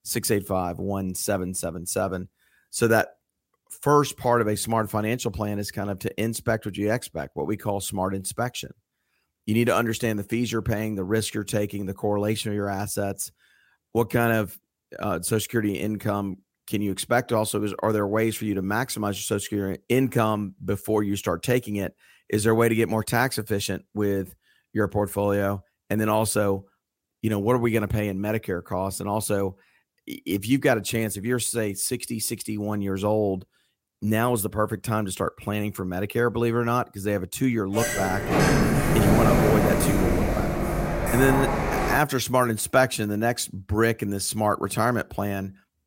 six eight five one seven seven seven so that first part of a smart financial plan is kind of to inspect what you expect what we call smart inspection you need to understand the fees you're paying the risk you're taking the correlation of your assets what kind of uh, social security income can you expect also is, are there ways for you to maximize your social security income before you start taking it is there a way to get more tax efficient with your portfolio and then also you know what are we going to pay in medicare costs and also if you've got a chance, if you're say 60, 61 years old, now is the perfect time to start planning for Medicare, believe it or not, because they have a two year look back and you want to avoid that two year look back. And then after smart inspection, the next brick in the smart retirement plan